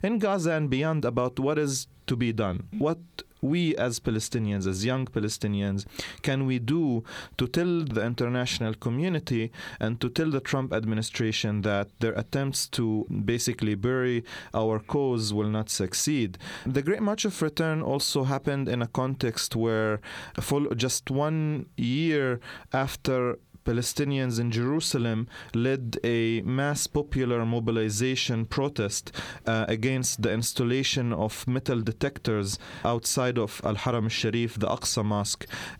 in Gaza and beyond about what is to be done. What we, as Palestinians, as young Palestinians, can we do to tell the international community and to tell the Trump administration that their attempts to basically bury our cause will not succeed? The Great March of Return also happened in a context where just one year after. Palestinians in Jerusalem led a mass popular mobilization protest uh, against the installation of metal detectors outside of Al Haram Sharif, the Aqsa Mosque,